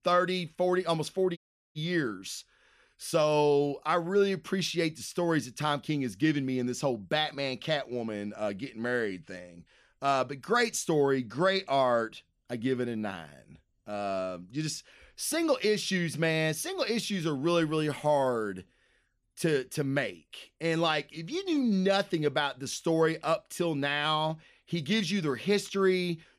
30, 40, almost 40 years. So, I really appreciate the stories that Tom King has given me in this whole Batman Catwoman uh getting married thing. Uh, but great story, great art. I give it a 9. Uh, you just single issues, man. Single issues are really really hard to to make. And like if you knew nothing about the story up till now, he gives you their history